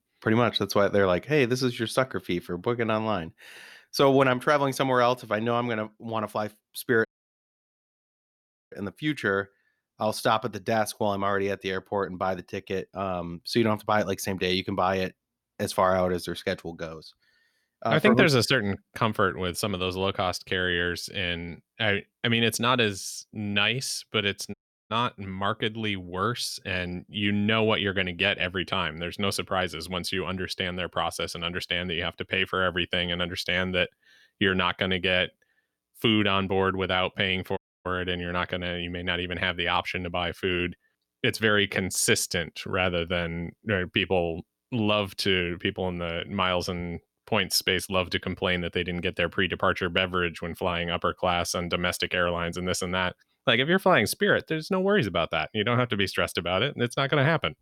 pretty much that's why they're like hey this is your sucker fee for booking online so when i'm traveling somewhere else if i know i'm going to want to fly spirit in the future i'll stop at the desk while i'm already at the airport and buy the ticket um, so you don't have to buy it like same day you can buy it as far out as their schedule goes uh, I think who- there's a certain comfort with some of those low cost carriers and I I mean it's not as nice but it's not markedly worse and you know what you're going to get every time there's no surprises once you understand their process and understand that you have to pay for everything and understand that you're not going to get food on board without paying for it and you're not going to you may not even have the option to buy food it's very consistent rather than you know, people love to people in the miles and points space love to complain that they didn't get their pre-departure beverage when flying upper class on domestic airlines and this and that like if you're flying Spirit there's no worries about that you don't have to be stressed about it and it's not going to happen